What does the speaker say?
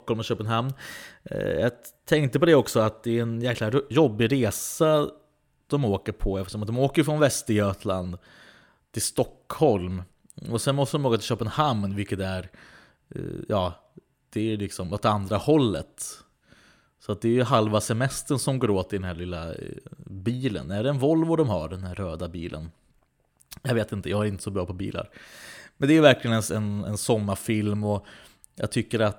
och Köpenhamn. Eh, jag tänkte på det också, att det är en jäkla jobbig resa de åker på. Eftersom att de åker från Västergötland i Stockholm och sen måste de åka till Köpenhamn vilket är ja, det är liksom åt andra hållet. Så att det är ju halva semestern som går åt i den här lilla bilen. Är det en Volvo de har, den här röda bilen? Jag vet inte, jag är inte så bra på bilar. Men det är verkligen en, en sommarfilm och jag tycker